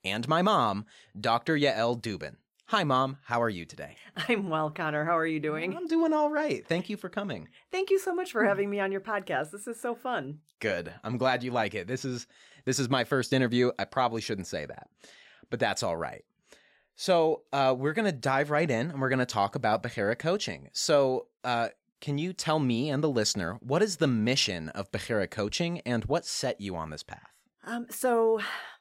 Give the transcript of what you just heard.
and my mom, Dr. Yael Dubin. Hi, mom. How are you today? I'm well, Connor. How are you doing? I'm doing all right. Thank you for coming. Thank you so much for having me on your podcast. This is so fun. Good. I'm glad you like it. This is, this is my first interview. I probably shouldn't say that, but that's all right. So, uh, we're going to dive right in and we're going to talk about Behera coaching. So, uh, can you tell me and the listener, what is the mission of Behera coaching and what set you on this path? Um, so,